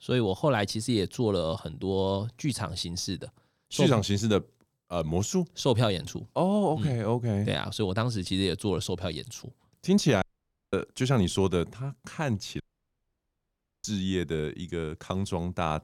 所以我后来其实也做了很多剧场形式的剧场形式的呃魔术售票演出。哦、oh,，OK OK，、嗯、对啊，所以我当时其实也做了售票演出。听起来就像你说的，他看起置业的一个康庄大